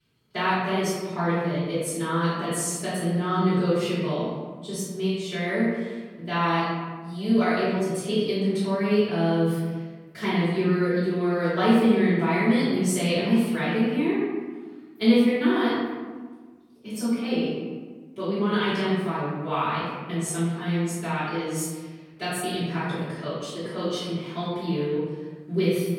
that that is part of it it's not that's that's a non negotiable just make sure that you are able to take inventory of kind of your your life and your environment and you say am i thriving here? And if you're not it's okay. But we want to identify why and sometimes that is that's the impact of a coach. The coach can help you with